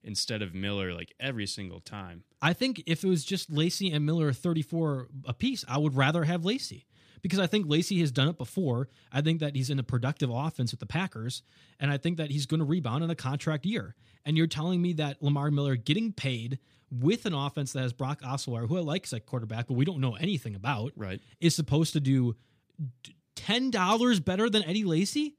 instead of Miller, like every single time. I think if it was just Lacy and Miller, thirty four a piece, I would rather have Lacey. because I think Lacey has done it before. I think that he's in a productive offense with the Packers, and I think that he's going to rebound in a contract year. And you're telling me that Lamar Miller getting paid with an offense that has Brock Osweiler, who I like as a quarterback, but we don't know anything about, right, is supposed to do. D- Ten dollars better than Eddie Lacy?